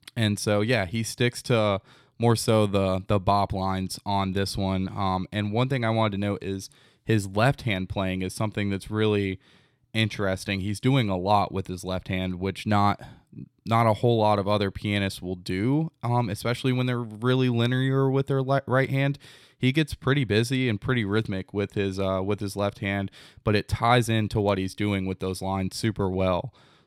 and so, yeah, he sticks to more so the the bop lines on this one. Um, and one thing I wanted to note is his left hand playing is something that's really interesting he's doing a lot with his left hand which not not a whole lot of other pianists will do um especially when they're really linear with their le- right hand he gets pretty busy and pretty rhythmic with his uh with his left hand but it ties into what he's doing with those lines super well